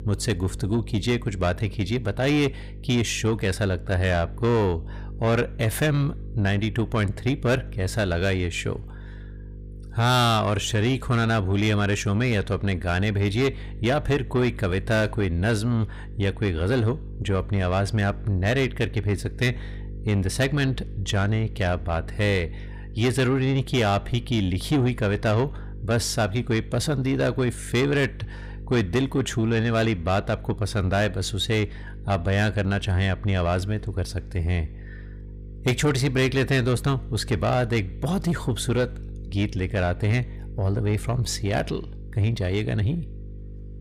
मुझसे गुफ्तगू कीजिए कुछ बातें कीजिए बताइए कि की ये शो कैसा लगता है आपको और F M ninety two point three पर कैसा लगा ये शो हाँ और शरीक होना ना भूलिए हमारे शो में या तो अपने गाने भेजिए या फिर कोई कविता कोई नज्म या कोई गज़ल हो जो अपनी आवाज़ में आप नरेट करके भेज सकते हैं इन द सेगमेंट जाने क्या बात है ये ज़रूरी नहीं कि आप ही की लिखी हुई कविता हो बस आपकी कोई पसंदीदा कोई फेवरेट कोई दिल को छू लेने वाली बात आपको पसंद आए बस उसे आप बयां करना चाहें अपनी आवाज़ में तो कर सकते हैं एक छोटी सी ब्रेक लेते हैं दोस्तों उसके बाद एक बहुत ही खूबसूरत गीत लेकर आते हैं all the way from Seattle कहीं जाइएगा नहीं